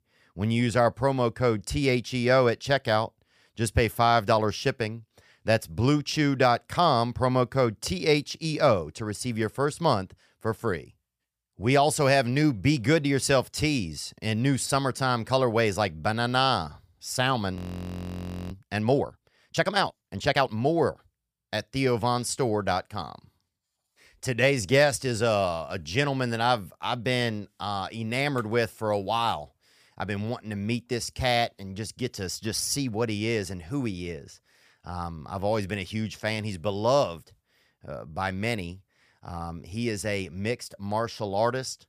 when you use our promo code THEO at checkout. Just pay $5 shipping. That's bluechew.com, promo code THEO to receive your first month for free. We also have new Be Good To Yourself teas and new summertime colorways like banana, salmon, and more. Check them out and check out more. At TheovonStore.com. Today's guest is a, a gentleman that I've, I've been uh, enamored with for a while. I've been wanting to meet this cat and just get to just see what he is and who he is. Um, I've always been a huge fan. He's beloved uh, by many. Um, he is a mixed martial artist.